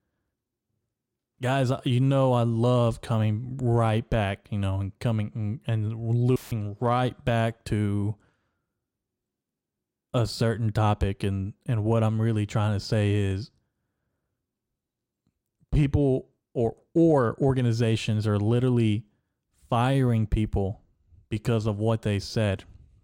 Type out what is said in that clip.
guys you know i love coming right back you know and coming and looping right back to a certain topic and and what i'm really trying to say is people or or organizations are literally firing people because of what they said